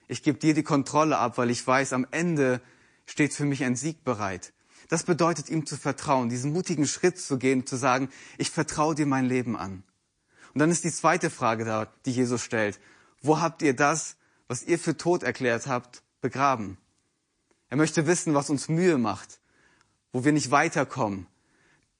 Ich gebe dir die Kontrolle ab, weil ich weiß, am Ende steht für mich ein Sieg bereit. Das bedeutet, ihm zu vertrauen, diesen mutigen Schritt zu gehen und zu sagen, ich vertraue dir mein Leben an. Und dann ist die zweite Frage da, die Jesus stellt: Wo habt ihr das, was ihr für tot erklärt habt, begraben? Er möchte wissen, was uns Mühe macht, wo wir nicht weiterkommen.